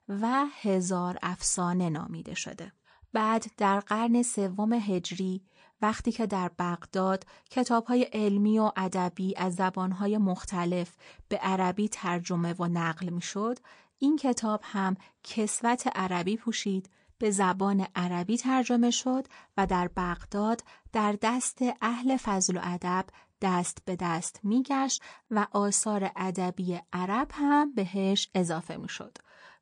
و هزار افسانه نامیده شده. بعد در قرن سوم هجری وقتی که در بغداد کتابهای علمی و ادبی از زبانهای مختلف به عربی ترجمه و نقل میشد این کتاب هم کسوت عربی پوشید به زبان عربی ترجمه شد و در بغداد در دست اهل فضل و ادب دست به دست میگشت و آثار ادبی عرب هم بهش اضافه میشد